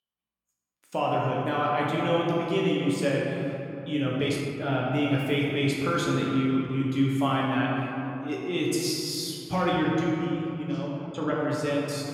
fatherhood? Now, I do know at the beginning you said you know, based uh, being a faith-based person, that you you do find that it's part of your duty, you know, to represent